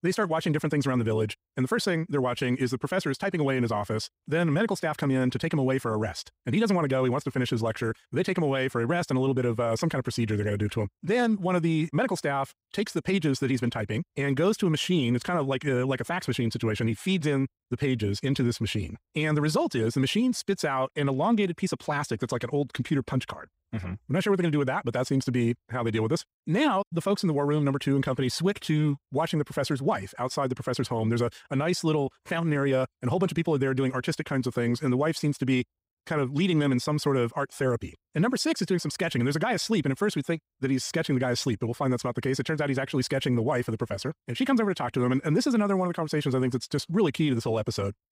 they start watching different things around the village. And the first thing they're watching is the professor is typing away in his office. Then medical staff come in to take him away for a rest. And he doesn't want to go. He wants to finish his lecture. They take him away for a rest and a little bit of uh, some kind of procedure they're going to do to him. Then one of the medical staff. Takes the pages that he's been typing and goes to a machine. It's kind of like a, like a fax machine situation. He feeds in the pages into this machine, and the result is the machine spits out an elongated piece of plastic that's like an old computer punch card. Mm-hmm. We're not sure what they're going to do with that, but that seems to be how they deal with this. Now the folks in the war room number two and company switch to. Watching the professor's wife outside the professor's home. There's a, a nice little fountain area, and a whole bunch of people are there doing artistic kinds of things. And the wife seems to be kind of leading them in some sort of art therapy. And number six is doing some sketching, and there's a guy asleep. And at first, we'd think that he's sketching the guy asleep, but we'll find that's not the case. It turns out he's actually sketching the wife of the professor, and she comes over to talk to him. And, and this is another one of the conversations I think that's just really key to this whole episode.